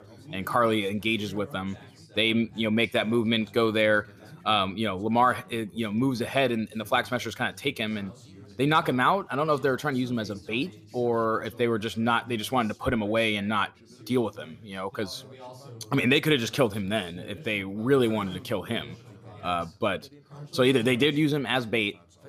and Carly engages with them. They you know make that movement go there. Um, you know, Lamar it, you know moves ahead and, and the flax smashers kind of take him and they knock him out. I don't know if they were trying to use him as a bait or if they were just not they just wanted to put him away and not deal with him, you know, because I mean they could have just killed him then if they really wanted to kill him. Uh, but so either they did use him as bait.